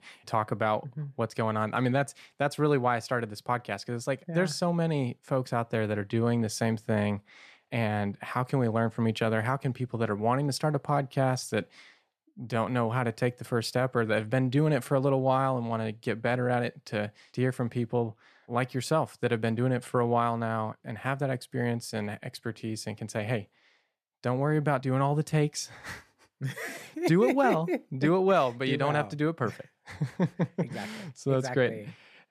talk about mm-hmm. what's going on. I mean, that's that's really why I started this podcast because it's like yeah. there's so many folks out there that are doing the same thing, and how can we learn from each other? How can people that are wanting to start a podcast that don't know how to take the first step or that have been doing it for a little while and want to get better at it to, to hear from people like yourself that have been doing it for a while now and have that experience and expertise and can say, hey, don't worry about doing all the takes. do it well. Do it well. But do you well. don't have to do it perfect. Exactly. so that's exactly. great.